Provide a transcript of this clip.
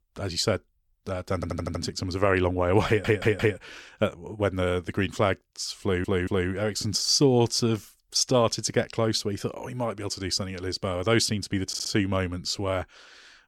as you said, uh, Dan Tickson was a very long way away at, uh, when the the green flags flew. ericsson sort of started to get close. Where he thought, oh, he might be able to do something at lisboa Those seem to be the two moments where